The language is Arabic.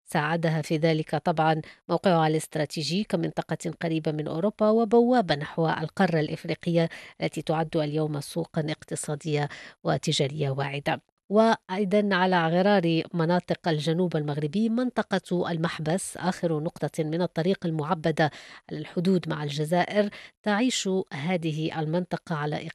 ساعدها في ذلك طبعا موقعها الاستراتيجي كمنطقة قريبة من أوروبا وبوابة نحو القارة الإفريقية التي تعد اليوم سوقا اقتصادية وتجارية واعدة وأيضا على غرار مناطق الجنوب المغربي منطقة المحبس آخر نقطة من الطريق المعبدة الحدود مع الجزائر تعيش هذه المنطقة على